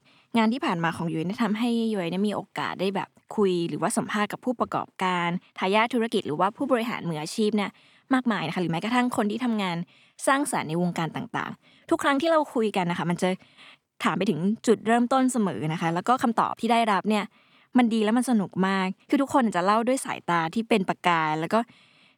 งานที่ผ่านมาของยุ้ยเนี่ยทำให้ยุ้ยเนี่ยมีโอกาสได้แบบคุยหรือว่าสัมภาษณ์กับผู้ประกอบการทายาทธุรกิจหรือว่าผู้บริหารมืออาชีพเนี่ยมากมายนะคะหรือแม้กระทั่งคนที่ทํางานสร้างสรรค์ในวงการต่างๆทุกครั้งที่เราคุยกันนะคะมันจะถามไปถึงจุดเริ่มต้นเสมอนะคะแล้วก็คําตอบที่ได้รับเนี่ยมันดีและมันสนุกมากคือทุกคนจะเล่าด้วยสายตาที่เป็นประกายแล้วก